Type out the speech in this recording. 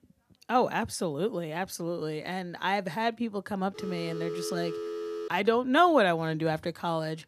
Oh, absolutely. Absolutely. And I've had people come up to me and they're just like, I don't know what I want to do after college.